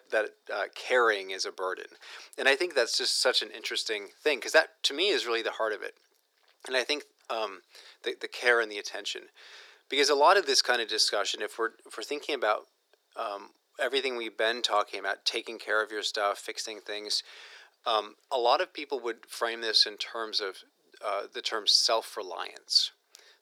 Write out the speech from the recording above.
that uh, caring is a burden, and I think that's just such an interesting thing because that, to me, is really the heart of it. And I think um, the, the care and the attention. Because a lot of this kind of discussion, if we're, if we're thinking about um, everything we've been talking about, taking care of your stuff, fixing things, um, a lot of people would frame this in terms of uh, the term self reliance.